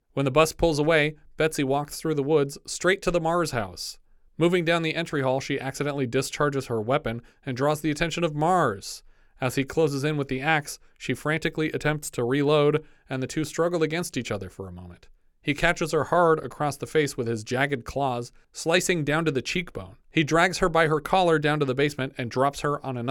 When the bus pulls away, Betsy walks through the woods straight to the Mars house. Moving down the entry hall, she accidentally discharges her weapon and draws the attention of Mars. As he closes in with the axe, she frantically attempts to reload, and the two struggle against each other for a moment. He catches her hard across the face with his jagged claws, slicing down to the cheekbone. He drags her by her collar down to the basement and drops her on